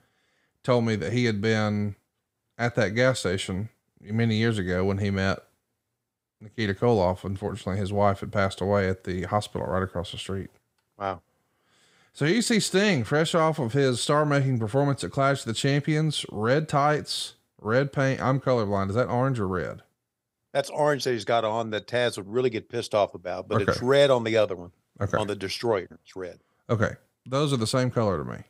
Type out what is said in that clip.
told me that he had been at that gas station many years ago when he met Nikita Koloff. Unfortunately, his wife had passed away at the hospital right across the street. Wow. So you see, Sting, fresh off of his star-making performance at Clash of the Champions, red tights, red paint. I'm colorblind. Is that orange or red? That's orange that he's got on. That Taz would really get pissed off about. But okay. it's red on the other one. Okay. On the Destroyer, it's red. Okay. Those are the same color to me.